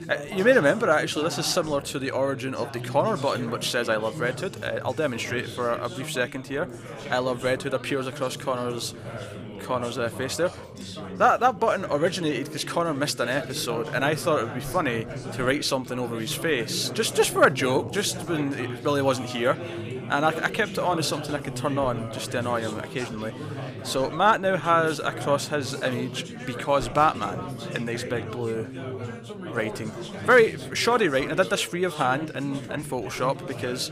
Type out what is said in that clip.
Uh, you may remember actually, this is similar to the origin of the Connor button, which says I love Red Hood. Uh, I'll demonstrate for a brief second here. I love Red Hood appears across Connor's Connor's uh, face there. That, that button originated because Connor missed an episode and I thought it would be funny to write something over his face. Just just for a joke, just when it really wasn't here. And I, I kept it on as something I could turn on just to annoy him occasionally. So Matt now has across his image Because Batman in nice big blue writing. Very shoddy writing. I did this free of hand in, in Photoshop because